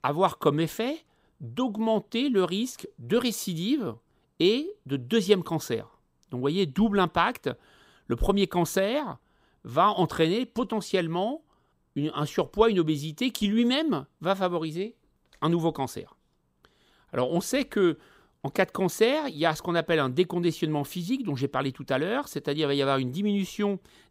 avoir comme effet d'augmenter le risque de récidive et de deuxième cancer. Donc vous voyez double impact. Le premier cancer va entraîner potentiellement une, un surpoids, une obésité, qui lui-même va favoriser un nouveau cancer. Alors on sait que... En cas de cancer, il y a ce qu'on appelle un déconditionnement physique dont j'ai parlé tout à l'heure, c'est-à-dire qu'il va y avoir une diminution